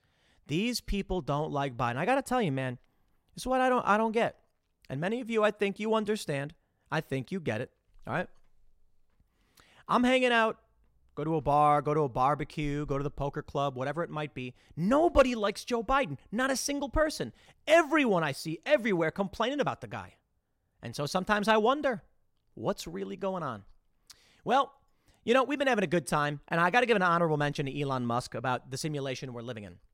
These people don't like Biden. I gotta tell you, man, this is what I don't I don't get. And many of you, I think you understand. I think you get it. All right. I'm hanging out go to a bar go to a barbecue go to the poker club whatever it might be nobody likes joe biden not a single person everyone i see everywhere complaining about the guy and so sometimes i wonder what's really going on well you know we've been having a good time and i gotta give an honorable mention to elon musk about the simulation we're living in